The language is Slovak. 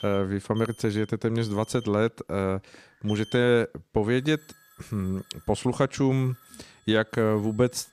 vy v Americe žijete téměř 20 let. Uh, můžete povědět um, posluchačům, jak vůbec